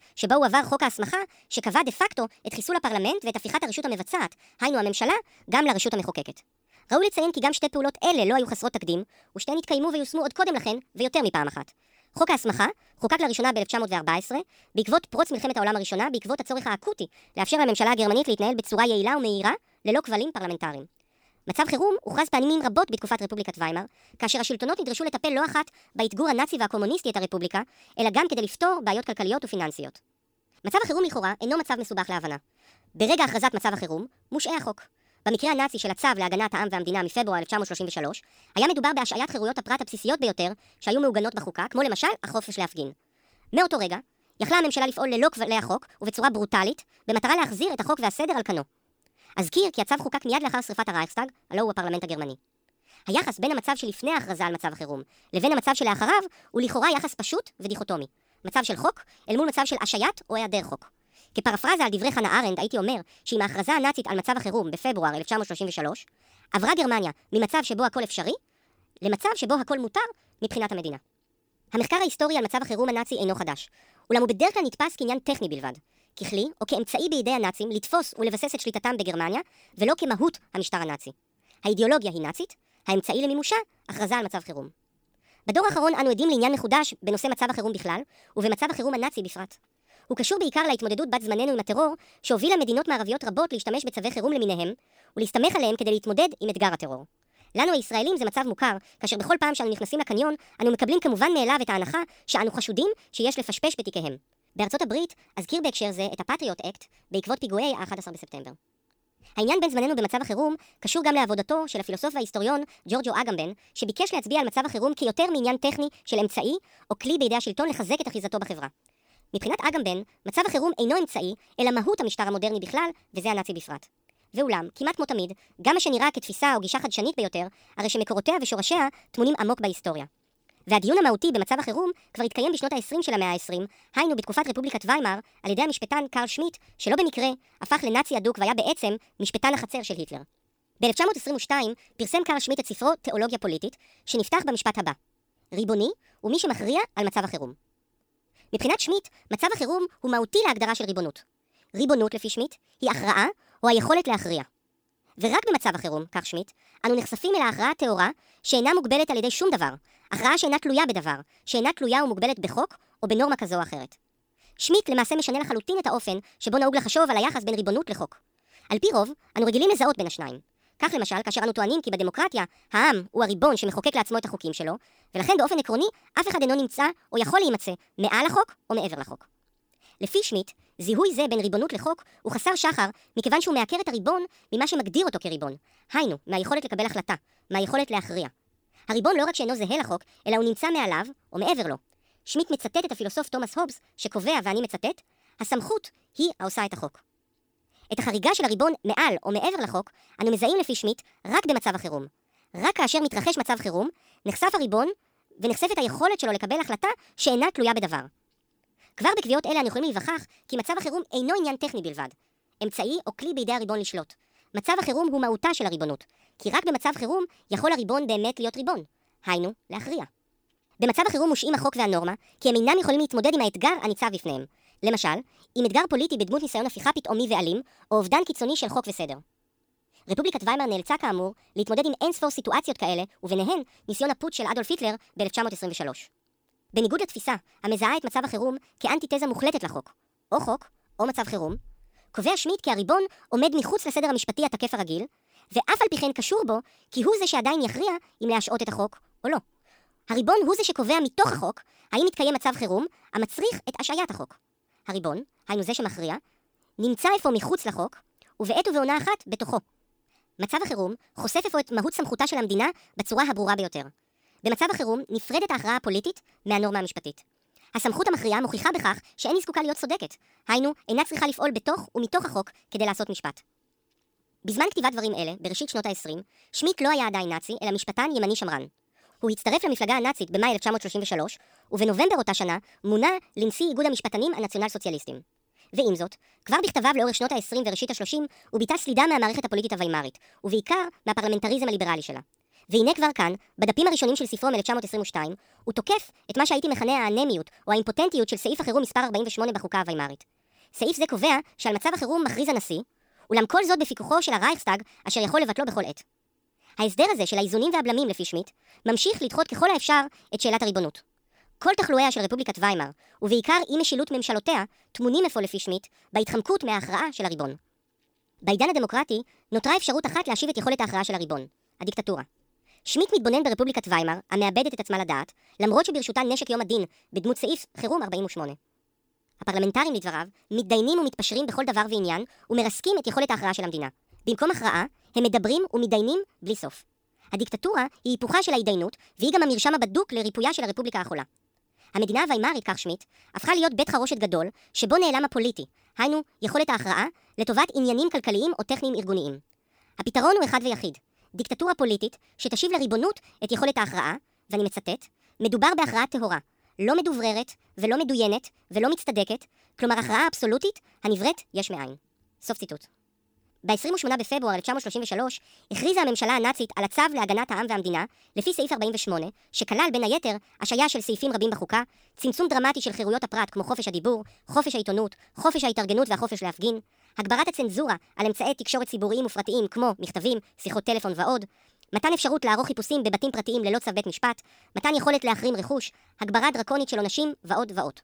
שבו הועבר חוק ההסמכה, שקבע דה פקטו את חיסול הפרלמנט ואת הפיכת הרשות המבצעת, היינו הממשלה, גם לרשות המחוקקת. ראוי לציין כי גם שתי פעולות אלה לא היו חסרות תקדים ושתיהן התקיימו ויושמו עוד קודם לכן ויותר מפעם אחת. חוק ההסמכה חוקק לראשונה ב-1914 בעקבות פרוץ מלחמת העולם הראשונה בעקבות הצורך האקוטי לאפשר לממשלה הגרמנית להתנהל בצורה יעילה ומהירה ללא כבלים פרלמנטריים. מצב חירום הוכרז פעמים רבות בתקופת רפובליקת ויימאר כאשר השלטונות נדרשו לטפל לא אחת באתגור הנאצי והקומוניסטי את הרפובליקה, אלא גם כדי לפתור בעיות כלכליות ופיננסיות. מצב החירום לכאורה אינו מצב מסובך להבנה. ברגע הכרזת מצב החירום, מושעה החוק. במקרה הנאצי של הצו להגנת העם והמדינה מפברואר 1933, היה מדובר בהשעיית חירויות הפרט הבסיסיות ביותר שהיו מעוגנות בחוקה, כמו למשל החופש להפגין. מאותו רגע, יכלה הממשלה לפעול ללא כבלי החוק ובצורה ברוטלית במטרה להחזיר את החוק והסדר על כנו. אזכיר כי הצו חוקק מיד לאחר שריפת הרייכסטאג, הלוא הוא הפרלמנט הגרמני. היחס בין המצב שלפני ההכרזה על מצב החירום לבין המצב שלאחריו הוא לכאורה יחס פשוט ודיכוטומי. מצב של חוק אל מול מצב של השעיית או היעדר חוק. כפרפרזה על דברי חנה ארנד, הייתי אומר שעם ההכרזה הנאצית על מצב החירום בפברואר 1933, עברה גרמניה ממצב שבו הכל אפשרי, למצב שבו הכל מותר מבחינת המדינה. המחקר ההיסטורי על מצב החירום הנאצי אינו חדש, אולם הוא בדרך כלל נתפס כעניין טכני בלבד, ככלי או כאמצעי בידי הנאצים לתפוס ולבסס את שליטתם בגרמניה, ולא כמהות המשטר הנאצי. האידיאולוגיה היא נאצית, האמצעי למימושה, הכרזה על מצב חירום. בדור האחרון אנו עדים לעניין מחודש בנושא מצב החירום בכלל, ובמצב החירום הנאצי בפרט. הוא קשור בעיקר להתמודדות בת זמננו עם הטרור, שהובילה מדינות מערביות רבות להשתמש בצווי חירום למיניהם, ולהסתמך עליהם כדי להתמודד עם אתגר הטרור. לנו הישראלים זה מצב מוכר, כאשר בכל פעם שאנו נכנסים לקניון, אנו מקבלים כמובן מאליו את ההנחה שאנו חשודים שיש לפשפש בתיקיהם. בארצות הברית אזכיר בהקשר זה את הפטריוט אקט בעקבות פיגועי ה-11 בספטמבר. העניין בין זמננו במצב החירום קשור גם לעבודתו של הפילוסוף וההיסטוריון ג'ורג'ו אגמבן, שביקש להצביע על מצב החירום כיותר מעניין טכני של אמצעי, או כלי בידי השלטון לחזק את אחיזתו בחברה. מבחינת אגם בן, מצב החירום אינו אמצעי, אלא מהות המשטר המודרני בכלל, וזה הנאצי בפרט. ואולם, כמעט כמו תמיד, גם מה שנראה כתפיסה או גישה חדשנית ביותר, הרי שמקורותיה ושורשיה טמונים עמוק בהיסטוריה. והדיון המהותי במצב החירום כבר התקיים בשנות ה-20 של המאה ה-20, היינו בתקופת רפובליקת ויימאר, על ידי המשפטן קרל שמיט, שלא במקרה הפך לנאצי אדוק והיה בעצם משפטן החצר של היטלר. ב-1922 פרסם קארל שמיט את ספרו תיאולוגיה פוליטית, שנפתח במשפט הבא: ריבוני הוא מי שמכריע על מצב החירום. מבחינת שמיט, מצב החירום הוא מהותי להגדרה של ריבונות. ריבונות, לפי שמיט, היא הכרעה או היכולת להכריע. ורק במצב החירום, כך שמיט, אנו נחשפים אל ההכרעה הטהורה שאינה מוגבלת על ידי שום דבר, הכרעה שאינה תלויה בדבר, שאינה תלויה ומוגבלת בחוק או בנורמה כזו או אחרת. שמיט למעשה משנה לחלוטין את האופן שבו נהוג לחשוב על היחס בין ריבונות לחוק. על פי רוב, אנו רגילים לזהות בין השניים. כך למשל, כאשר אנו טוענים כי בדמוקרטיה העם הוא הריבון שמחוקק לעצמו את החוקים שלו, ולכן באופן עקרוני אף אחד אינו נמצא או יכול להימצא מעל החוק או מעבר לחוק. לפי שמיט, זיהוי זה בין ריבונות לחוק הוא חסר שחר מכיוון שהוא מעקר את הריבון ממה שמגדיר אותו כריבון, היינו, מהיכולת לקבל החלטה, מהיכולת להכריע. הריבון לא רק שאינו זהה לחוק, אלא הוא נמצא מעליו או מעבר לו. שמיט מצטט את הפילוסוף תומאס הובס שקובע, ואני מצטט, הסמכות היא העושה את החוק. את החריגה של הריבון מעל או מעבר לחוק אנו מזהים לפי שמית רק במצב החירום. רק כאשר מתרחש מצב חירום נחשף הריבון ונחשפת היכולת שלו לקבל החלטה שאינה תלויה בדבר. כבר בקביעות אלה אנו יכולים להיווכח כי מצב החירום אינו עניין טכני בלבד, אמצעי או כלי בידי הריבון לשלוט, מצב החירום הוא מהותה של הריבונות. כי רק במצב חירום יכול הריבון באמת להיות ריבון. היינו, להכריע. במצב החירום מושעים החוק והנורמה, כי הם אינם יכולים להתמודד עם האתגר הניצב בפניהם. למשל, עם אתגר פוליטי בדמות ניסיון הפיכה פתאומי ואלים, או אובדן קיצוני של חוק וסדר. רפובליקת ויימר נאלצה כאמור להתמודד עם אין ספור סיטואציות כאלה, וביניהן ניסיון הפוט של אדולף היטלר ב-1923. בניגוד לתפיסה המזהה את מצב החירום כאנטיתזה מוחלטת לחוק או חוק או מצב חירום קובע שמית כי הריבון עומד מחוץ לסדר המשפטי התקף הרגיל ואף על פי כן קשור בו כי הוא זה שעדיין יכריע אם להשעות את החוק או לא. הריבון הוא זה שקובע מתוך החוק האם מתקיים מצב חירום המצריך את השעיית החוק. הריבון, היינו זה שמכריע נמצא אפוא מחוץ לחוק, ובעת ובעונה אחת, בתוכו. מצב החירום חושף אפוא את מהות סמכותה של המדינה בצורה הברורה ביותר. במצב החירום נפרדת ההכרעה הפוליטית מהנורמה המשפטית. הסמכות המכריעה מוכיחה בכך שאין היא זקוקה להיות סודקת, היינו אינה צריכה לפעול בתוך ומתוך החוק כדי לעשות משפט. בזמן כתיבת דברים אלה, בראשית שנות ה-20, שמיט לא היה עדיין נאצי, אלא משפטן ימני שמרן. הוא הצטרף למפלגה הנאצית במאי 1933, ובנובמבר אותה שנה מונה לנשיא איגוד המשפטנים הנציונל סוציאליסטים. ועם זאת, כבר בכתביו לאורך שנות ה-20 וראשית ה-30, הוא ביטא סלידה מהמערכת הפוליטית הווימארית, ובעיקר מהפרלמנטריזם הליברלי שלה. והנה כבר כאן, בדפים הראשונים של ספרו מ-1922, הוא תוקף את מה שהייתי מכנה האנמיות או האימפוטנטיות של סעיף החירום מספר 48 בחוקה הווימארית. סעיף זה קובע שעל מצב החירום מכריז הנשיא, אולם כל זאת בפיקוחו של הרייכסטאג אשר יכול לבטלו בכל עת. ההסדר הזה של האיזונים והבלמים לפי שמית ממשיך לדחות ככל האפשר את שאלת הריבונות. כל תחלואיה של רפובליקת ויימאר, ובעיקר אי משילות ממשלותיה, טמונים אפוא לפי שמיט בהתחמקות מההכרעה של הריבון. בעידן הדמוקרטי נותרה אפשרות אחת להשיב את יכולת ההכרעה של הריבון, הדיקטטורה. שמיט מתבונן ברפובליקת ויימאר המאבדת את עצמה לדעת, למרות שברשותה נשק יום הדין בדמות סעיף חירום 48. הפרלמנטרים לדבריו מתדיינים ומתפשרים בכל דבר ועניין ומרסקים את יכולת ההכרעה של המדינה. במקום הכרעה הם מדברים ומתדיינים בלי סוף. הדיקטטורה היא היפוכה של ההתדיינות והיא גם המרשם הבדוק לריפויה של הרפובליקה החולה. המדינה הווימארית, כך שמיט, הפכה להיות בית חרושת גדול שבו נעלם הפוליטי, היינו יכולת ההכרעה לטובת עניינים כלכליים או טכניים ארגוניים. הפתרון הוא אחד ויחיד, דיקטטורה פוליטית שתשיב לריבונות את יכולת ההכרעה, ואני מצטט, מדובר בהכרעה טהורה, לא מדובררת ולא מדוינת ולא מצטדקת, כלומר הכרעה אבסולוטית הנבראת יש מאין. סוף ציטוט. ב-28 בפברואר 1933 הכריזה הממשלה הנאצית על הצו להגנת העם והמדינה לפי סעיף 48, שכלל בין היתר השעיה של סעיפים רבים בחוקה, צמצום דרמטי של חירויות הפרט כמו חופש הדיבור, חופש העיתונות, חופש ההתארגנות והחופש להפגין, הגברת הצנזורה על אמצעי תקשורת ציבוריים ופרטיים כמו מכתבים, שיחות טלפון ועוד, מתן אפשרות לערוך חיפושים בבתים פרטיים ללא צו בית משפט, מתן יכולת להחרים רכוש, הגברה דרקונית של עונשים ועוד ועוד.